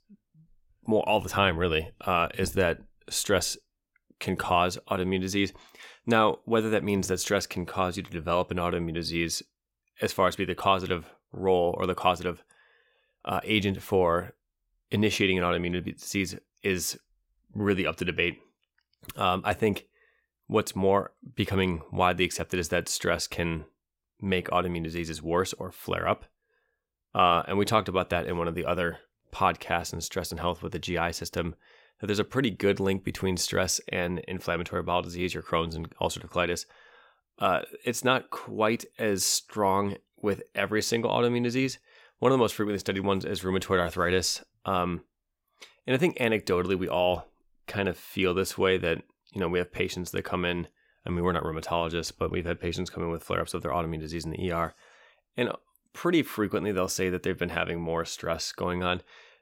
more all the time, really, uh, is that stress can cause autoimmune disease. Now, whether that means that stress can cause you to develop an autoimmune disease as far as be the causative, role or the causative uh, agent for initiating an autoimmune disease is really up to debate. Um, I think what's more becoming widely accepted is that stress can make autoimmune diseases worse or flare up. Uh, and we talked about that in one of the other podcasts on stress and health with the GI system, that there's a pretty good link between stress and inflammatory bowel disease or Crohn's and ulcerative colitis. Uh, it's not quite as strong with every single autoimmune disease. One of the most frequently studied ones is rheumatoid arthritis. Um, and I think anecdotally, we all kind of feel this way that, you know, we have patients that come in. I mean, we're not rheumatologists, but we've had patients come in with flare ups of their autoimmune disease in the ER. And pretty frequently, they'll say that they've been having more stress going on.